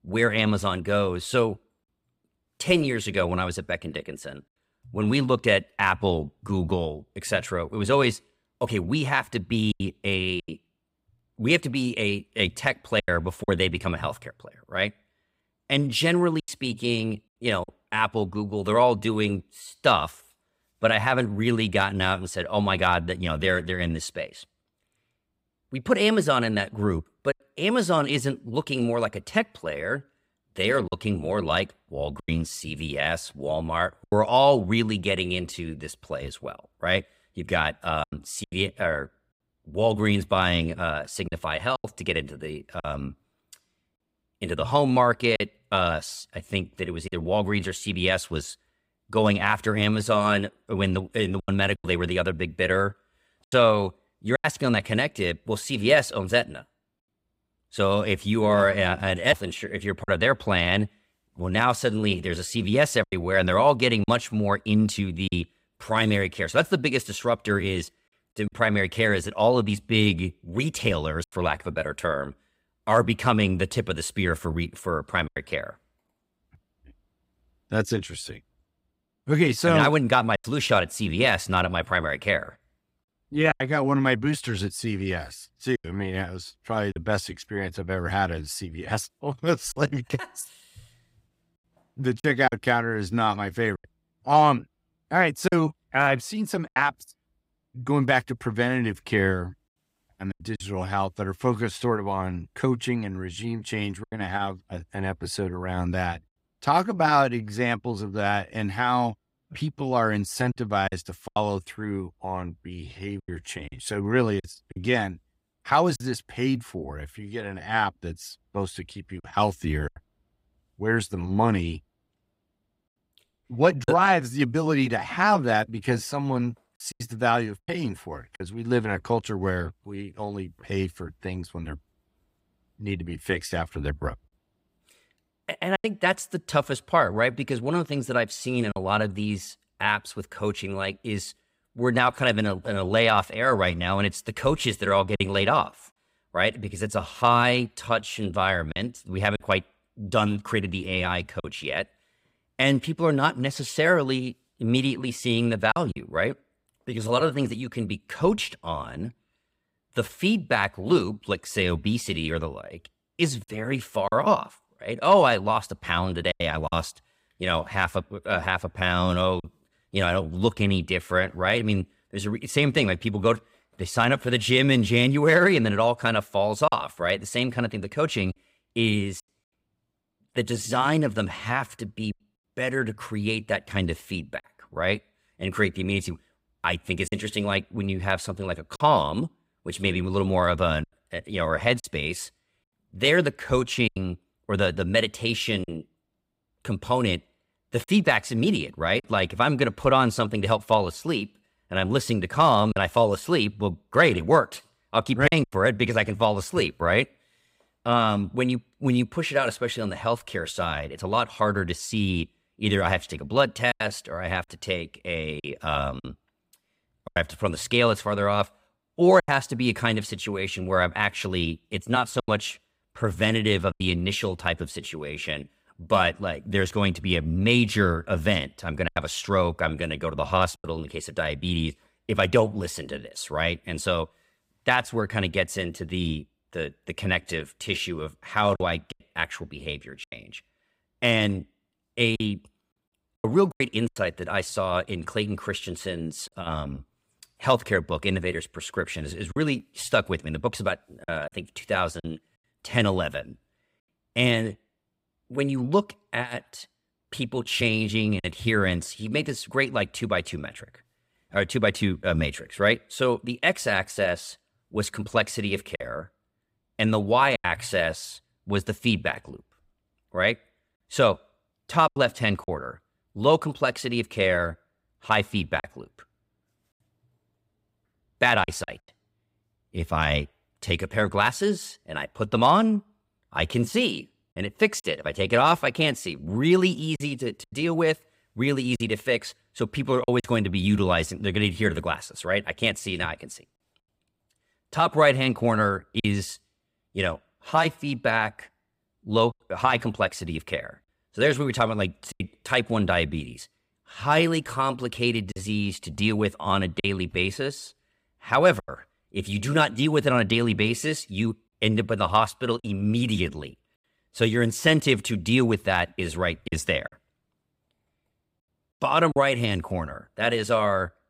where Amazon goes. So ten years ago when I was at Beck and Dickinson, when we looked at Apple, Google, et cetera, it was always, okay, we have to be a we have to be a, a tech player before they become a healthcare player, right? And generally speaking, you know, Apple, Google, they're all doing stuff. But I haven't really gotten out and said, "Oh my God, that you know they're they're in this space." We put Amazon in that group, but Amazon isn't looking more like a tech player; they are looking more like Walgreens, CVS, Walmart, who are all really getting into this play as well, right? You've got um, CVS or Walgreens buying uh, Signify Health to get into the um, into the home market. Uh, I think that it was either Walgreens or CVS was. Going after Amazon when the, in the one medical they were the other big bidder, so you're asking on that connected. Well, CVS owns Aetna. so if you are a, an Ethan if you're part of their plan, well, now suddenly there's a CVS everywhere, and they're all getting much more into the primary care. So that's the biggest disruptor is in primary care is that all of these big retailers, for lack of a better term, are becoming the tip of the spear for re, for primary care. That's interesting. Okay, so I, mean, I wouldn't got my flu shot at CVS, not at my primary care. Yeah, I got one of my boosters at CVS. Too. I mean, it was probably the best experience I've ever had at CVS. the checkout counter is not my favorite. Um, all right, so I've seen some apps going back to preventative care I and mean, digital health that are focused sort of on coaching and regime change. We're going to have a, an episode around that talk about examples of that and how people are incentivized to follow through on behavior change so really it's again how is this paid for if you get an app that's supposed to keep you healthier where's the money what drives the, the ability to have that because someone sees the value of paying for it because we live in a culture where we only pay for things when they need to be fixed after they're broke and I think that's the toughest part, right? Because one of the things that I've seen in a lot of these apps with coaching, like, is we're now kind of in a, in a layoff era right now. And it's the coaches that are all getting laid off, right? Because it's a high touch environment. We haven't quite done, created the AI coach yet. And people are not necessarily immediately seeing the value, right? Because a lot of the things that you can be coached on, the feedback loop, like, say, obesity or the like, is very far off. Right oh, I lost a pound today. I lost you know half a uh, half a pound. Oh, you know, I don't look any different, right I mean, there's the re- same thing like people go to, they sign up for the gym in January and then it all kind of falls off, right? The same kind of thing the coaching is the design of them have to be better to create that kind of feedback right and create the immediacy I think it's interesting like when you have something like a calm, which may be a little more of an you know or a headspace, they're the coaching. Or the the meditation component, the feedback's immediate, right? Like if I'm gonna put on something to help fall asleep and I'm listening to calm and I fall asleep, well, great, it worked. I'll keep right. paying for it because I can fall asleep, right? Um, when you when you push it out, especially on the healthcare side, it's a lot harder to see either I have to take a blood test or I have to take a um, or I have to put on the scale it's farther off, or it has to be a kind of situation where I'm actually it's not so much preventative of the initial type of situation but like there's going to be a major event i'm going to have a stroke i'm going to go to the hospital in the case of diabetes if i don't listen to this right and so that's where it kind of gets into the, the the connective tissue of how do i get actual behavior change and a a real great insight that i saw in clayton Christensen's, um healthcare book innovators prescription is, is really stuck with me the book's about uh, i think 2000 10 11. And when you look at people changing in adherence, he made this great, like two by two metric or two by two uh, matrix, right? So the X axis was complexity of care, and the Y axis was the feedback loop, right? So top left hand quarter, low complexity of care, high feedback loop. Bad eyesight. If I Take a pair of glasses and I put them on, I can see. And it fixed it. If I take it off, I can't see. Really easy to to deal with, really easy to fix. So people are always going to be utilizing, they're gonna adhere to the glasses, right? I can't see now I can see. Top right hand corner is, you know, high feedback, low high complexity of care. So there's what we're talking about, like say type one diabetes. Highly complicated disease to deal with on a daily basis. However, if you do not deal with it on a daily basis, you end up in the hospital immediately. so your incentive to deal with that is right, is there. bottom right-hand corner, that is our